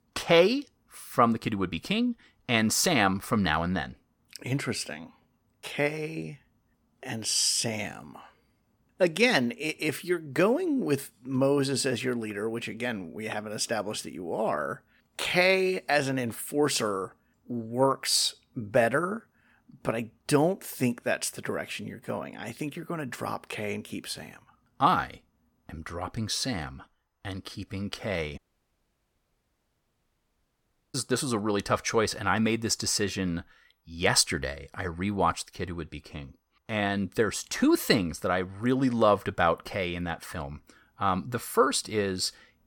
k from the kid who would be king and sam from now and then interesting k and sam again if you're going with moses as your leader which again we haven't established that you are k as an enforcer works better but i don't think that's the direction you're going i think you're going to drop k and keep sam. i am dropping sam. And keeping K. is this was a really tough choice, and I made this decision yesterday. I rewatched *The Kid Who Would Be King*, and there's two things that I really loved about K in that film. Um, the first is